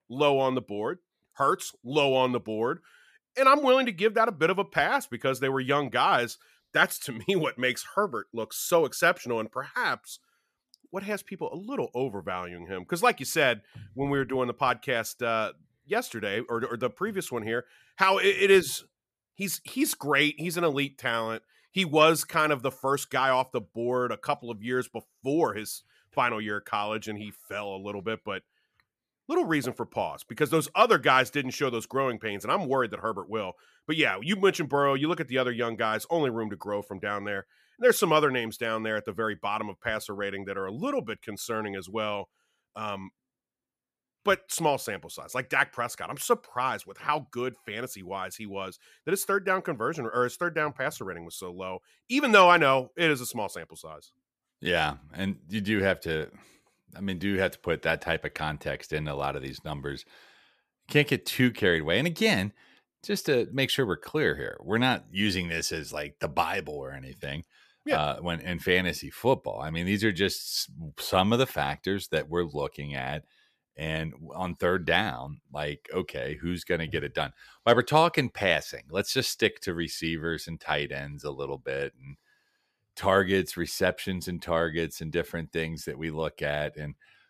low on the board hurts low on the board and i'm willing to give that a bit of a pass because they were young guys that's to me what makes Herbert look so exceptional, and perhaps what has people a little overvaluing him. Because, like you said, when we were doing the podcast uh, yesterday or, or the previous one here, how it, it is he's he's great. He's an elite talent. He was kind of the first guy off the board a couple of years before his final year of college, and he fell a little bit, but. Little reason for pause because those other guys didn't show those growing pains, and I'm worried that Herbert will. But yeah, you mentioned Burrow. You look at the other young guys, only room to grow from down there. And there's some other names down there at the very bottom of passer rating that are a little bit concerning as well. Um, but small sample size, like Dak Prescott. I'm surprised with how good fantasy wise he was that his third down conversion or his third down passer rating was so low, even though I know it is a small sample size. Yeah, and you do have to. I mean, do you have to put that type of context in a lot of these numbers can't get too carried away. And again, just to make sure we're clear here, we're not using this as like the Bible or anything. Yeah. Uh, when in fantasy football, I mean, these are just some of the factors that we're looking at and on third down, like, okay, who's going to get it done while we're talking passing, let's just stick to receivers and tight ends a little bit. And Targets, receptions, and targets, and different things that we look at, and